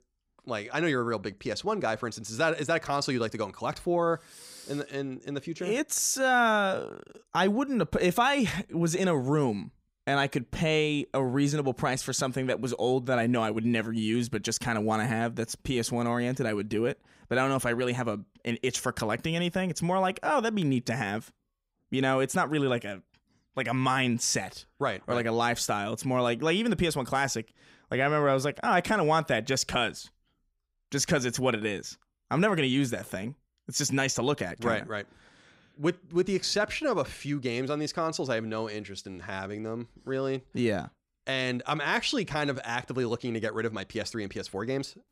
like I know you're a real big PS1 guy, for instance. Is that is that a console you'd like to go and collect for in the in, in the future? It's uh, I wouldn't if I was in a room and I could pay a reasonable price for something that was old that I know I would never use, but just kind of want to have that's PS1 oriented, I would do it. But I don't know if I really have a an itch for collecting anything. It's more like, oh, that'd be neat to have. You know, it's not really like a like a mindset, right, or right. like a lifestyle. It's more like, like even the PS One Classic. Like I remember, I was like, oh, I kind of want that just cause, just cause it's what it is. I'm never going to use that thing. It's just nice to look at, kinda. right, right. With with the exception of a few games on these consoles, I have no interest in having them really. Yeah, and I'm actually kind of actively looking to get rid of my PS Three and PS Four games.